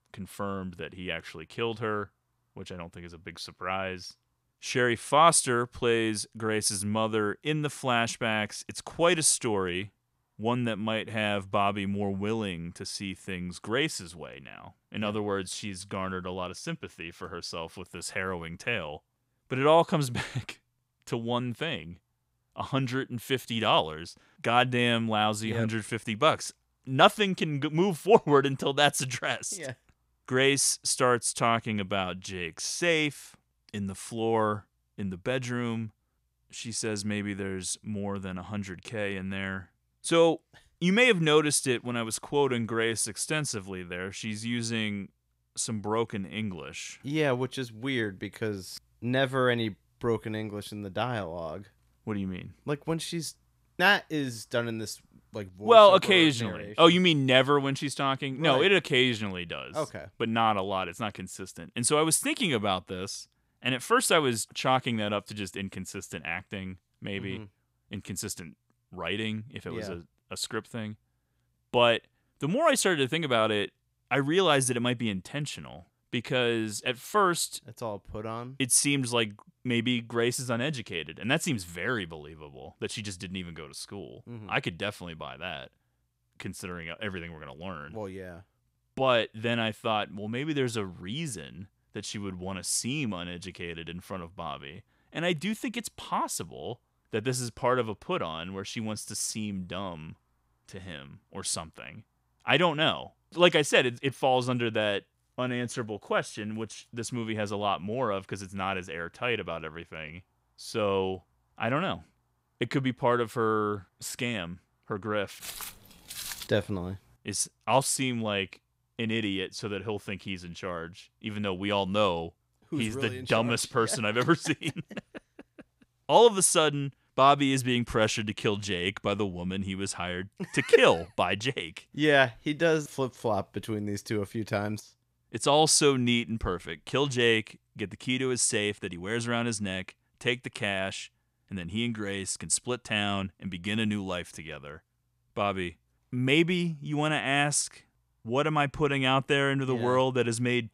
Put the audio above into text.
confirmed that he actually killed her, which I don't think is a big surprise. Sherry Foster plays Grace's mother in the flashbacks. It's quite a story, one that might have Bobby more willing to see things Grace's way now. In other words, she's garnered a lot of sympathy for herself with this harrowing tale. But it all comes back to one thing, $150. Goddamn lousy yep. 150 bucks. Nothing can move forward until that's addressed. Yeah. Grace starts talking about Jake's safe. In the floor, in the bedroom, she says maybe there's more than hundred k in there. So you may have noticed it when I was quoting Grace extensively. There, she's using some broken English. Yeah, which is weird because never any broken English in the dialogue. What do you mean? Like when she's that is done in this like voice well occasionally. Oh, you mean never when she's talking? Right. No, it occasionally does. Okay, but not a lot. It's not consistent. And so I was thinking about this and at first i was chalking that up to just inconsistent acting maybe mm-hmm. inconsistent writing if it yeah. was a, a script thing but the more i started to think about it i realized that it might be intentional because at first it's all put on it seems like maybe grace is uneducated and that seems very believable that she just didn't even go to school mm-hmm. i could definitely buy that considering everything we're gonna learn well yeah but then i thought well maybe there's a reason that she would want to seem uneducated in front of Bobby. And I do think it's possible that this is part of a put on where she wants to seem dumb to him or something. I don't know. Like I said, it, it falls under that unanswerable question, which this movie has a lot more of because it's not as airtight about everything. So I don't know. It could be part of her scam, her grift. Definitely. It's, I'll seem like. An idiot, so that he'll think he's in charge, even though we all know Who's he's really the dumbest charge? person yeah. I've ever seen. all of a sudden, Bobby is being pressured to kill Jake by the woman he was hired to kill by Jake. Yeah, he does flip flop between these two a few times. It's all so neat and perfect. Kill Jake, get the key to his safe that he wears around his neck, take the cash, and then he and Grace can split town and begin a new life together. Bobby, maybe you want to ask what am i putting out there into the yeah. world that has made